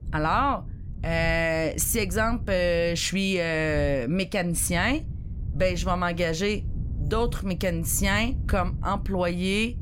Alors, euh, si exemple, euh, je suis euh, mécanicien, ben, je vais m'engager d'autres mécaniciens comme employés,